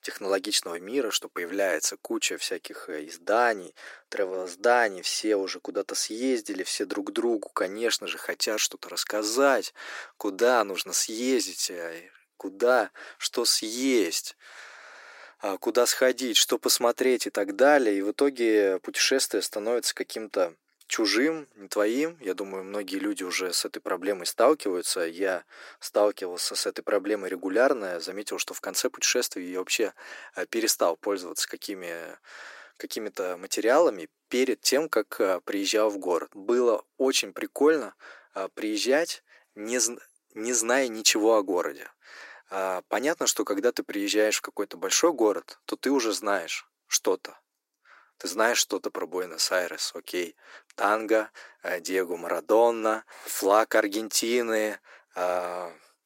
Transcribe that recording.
технологичного мира, что появляется куча всяких изданий, travel изданий, все уже куда-то съездили, все друг другу, конечно же, хотят что-то рассказать, куда нужно съездить, куда что съесть куда сходить, что посмотреть и так далее. И в итоге путешествие становится каким-то чужим, не твоим. Я думаю, многие люди уже с этой проблемой сталкиваются. Я сталкивался с этой проблемой регулярно, я заметил, что в конце путешествия я вообще перестал пользоваться какими, какими-то материалами перед тем, как приезжал в город. Было очень прикольно приезжать, не зная ничего о городе. Понятно, что когда ты приезжаешь в какой-то большой город, то ты уже знаешь что-то. Ты знаешь что-то про Буэнос-Айрес, окей. Танго, Диего Марадонна, флаг Аргентины,